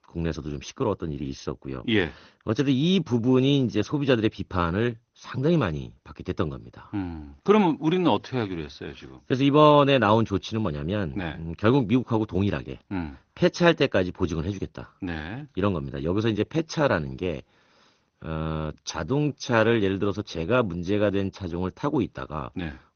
국내에서도 좀 시끄러웠던 일이 있었고요. 예. 어쨌든 이 부분이 이제 소비자들의 비판을 상당히 많이 받게 됐던 겁니다. 음. 그럼 우리는 어떻게 하기로 했어요, 지금? 그래서 이번에 나온 조치는 뭐냐면, 네. 음, 결국 미국하고 동일하게 음. 폐차할 때까지 보증을 해주겠다. 네. 이런 겁니다. 여기서 이제 폐차라는 게 어, 자동차를 예를 들어서 제가 문제가 된 차종을 타고 있다가 네.